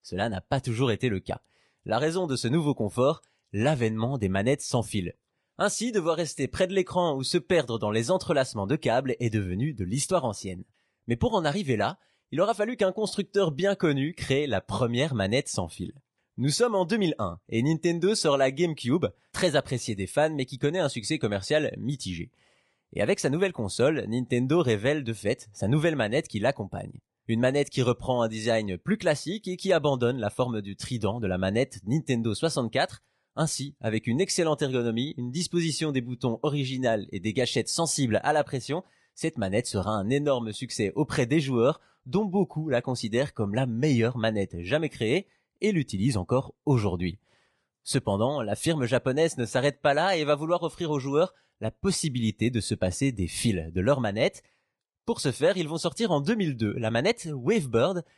cela n'a pas toujours été le cas. La raison de ce nouveau confort, l'avènement des manettes sans fil. Ainsi, devoir rester près de l'écran ou se perdre dans les entrelacements de câbles est devenu de l'histoire ancienne. Mais pour en arriver là, il aura fallu qu'un constructeur bien connu crée la première manette sans fil. Nous sommes en 2001 et Nintendo sort la GameCube, très appréciée des fans mais qui connaît un succès commercial mitigé. Et avec sa nouvelle console, Nintendo révèle de fait sa nouvelle manette qui l'accompagne. Une manette qui reprend un design plus classique et qui abandonne la forme du trident de la manette Nintendo 64. Ainsi, avec une excellente ergonomie, une disposition des boutons originales et des gâchettes sensibles à la pression, cette manette sera un énorme succès auprès des joueurs dont beaucoup la considèrent comme la meilleure manette jamais créée. Et l'utilise encore aujourd'hui. Cependant, la firme japonaise ne s'arrête pas là et va vouloir offrir aux joueurs la possibilité de se passer des fils de leurs manettes. Pour ce faire, ils vont sortir en 2002 la manette WaveBird,